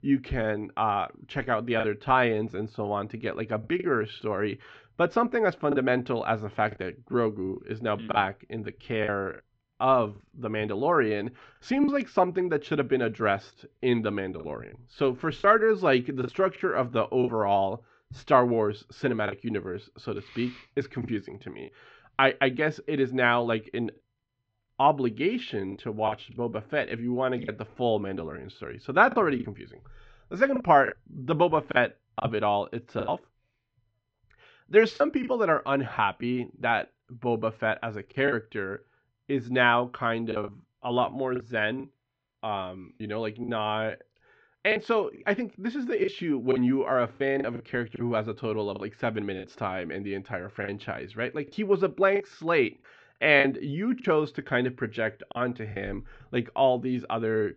you can uh, check out the other tie ins and so on to get like a bigger story. But something as fundamental as the fact that Grogu is now mm-hmm. back in the care. Of the Mandalorian seems like something that should have been addressed in the Mandalorian. So, for starters, like the structure of the overall Star Wars cinematic universe, so to speak, is confusing to me. I, I guess it is now like an obligation to watch Boba Fett if you want to get the full Mandalorian story. So, that's already confusing. The second part, the Boba Fett of it all itself. There's some people that are unhappy that Boba Fett as a character is now kind of a lot more zen um you know like not and so i think this is the issue when you are a fan of a character who has a total of like 7 minutes time in the entire franchise right like he was a blank slate and you chose to kind of project onto him like all these other